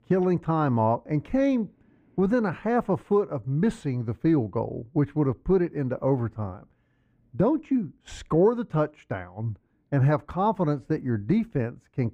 killing time off, and came within a half a foot of missing the field goal, which would have put it into overtime. Don't you score the touchdown and have confidence that your defense can